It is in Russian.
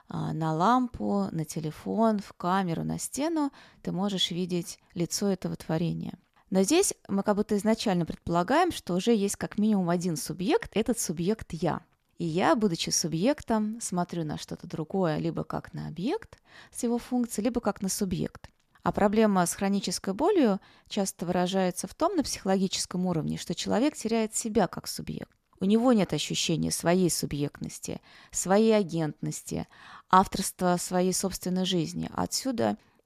на лампу, на телефон, в камеру на стену, ты можешь видеть лицо этого творения. Но здесь мы как будто изначально предполагаем, что уже есть как минимум один субъект этот субъект я. И я, будучи субъектом, смотрю на что-то другое, либо как на объект с его функцией, либо как на субъект. А проблема с хронической болью часто выражается в том, на психологическом уровне, что человек теряет себя как субъект. У него нет ощущения своей субъектности, своей агентности, авторства своей собственной жизни. Отсюда